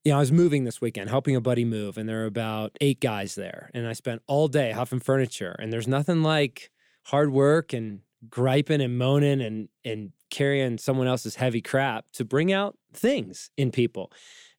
you know i was moving this weekend helping a buddy move and there are about eight guys there and i spent all day huffing furniture and there's nothing like hard work and griping and moaning and and Carrying someone else's heavy crap to bring out things in people,